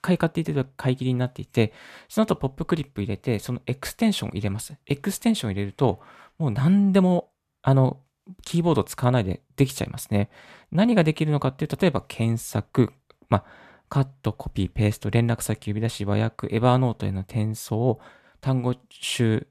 買っていて買い切りになっていてその後ポップクリップ入れてそのエクステンションを入れますエクステンションを入れるともう何でもあのキーボードを使わないでできちゃいますね何ができるのかっていう例えば検索まあカットコピーペースト連絡先呼び出し和訳エバーノートへの転送を単語集